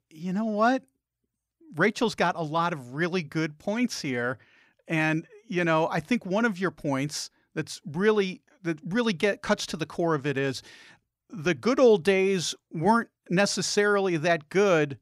you know what rachel's got a lot of really good points here and you know i think one of your points that's really that really get cuts to the core of it is the good old days weren't necessarily that good